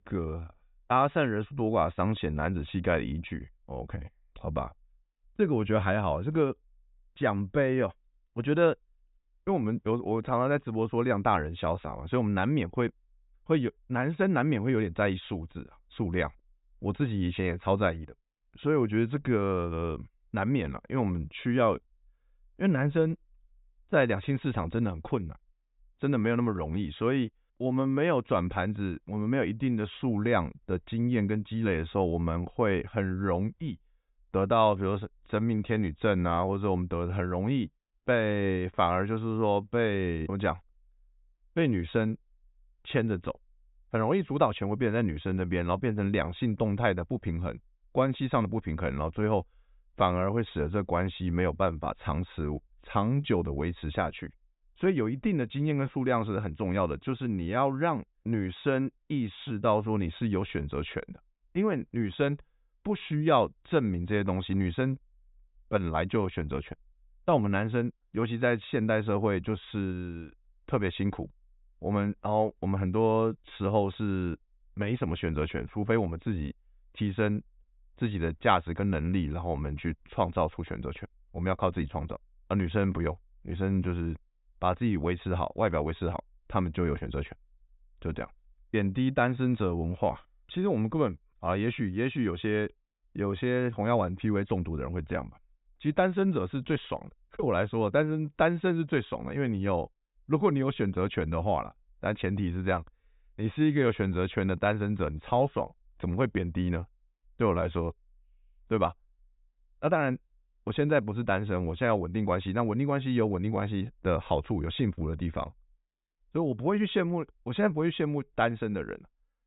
个阿善人数多寡彰显男子气概的依据。OK。好吧，这个我觉得还好。这个奖杯哦，我觉得，因为我们有我常常在直播说“量大人潇洒”嘛，所以我们难免会会有男生难免会有点在意数字数量。我自己以前也超在意的，所以我觉得这个难免了、啊。因为我们需要，因为男生在两性市场真的很困难，真的没有那么容易。所以，我们没有转盘子，我们没有一定的数量的经验跟积累的时候，我们会很容易。得到，比如说真命天女症啊，或者我们得很容易被，反而就是说被怎么讲，被女生牵着走，很容易主导权会变成在女生那边，然后变成两性动态的不平衡，关系上的不平衡，然后最后反而会使得这个关系没有办法长时长久的维持下去。所以有一定的经验跟数量是很重要的，就是你要让女生意识到说你是有选择权的，因为女生。不需要证明这些东西，女生本来就有选择权。但我们男生，尤其在现代社会，就是特别辛苦。我们，然后我们很多时候是没什么选择权，除非我们自己提升自己的价值跟能力，然后我们去创造出选择权。我们要靠自己创造，而女生不用，女生就是把自己维持好，外表维持好，她们就有选择权。就这样，贬低单身者文化，其实我们根本。啊，也许也许有些有些红药丸 P V 中毒的人会这样吧。其实单身者是最爽的。对我来说，单身单身是最爽的，因为你有，如果你有选择权的话了。但前提是这样，你是一个有选择权的单身者，你超爽，怎么会贬低呢？对我来说，对吧？那当然，我现在不是单身，我现在有稳定关系。那稳定关系有稳定关系的好处，有幸福的地方，所以我不会去羡慕。我现在不会羡慕单身的人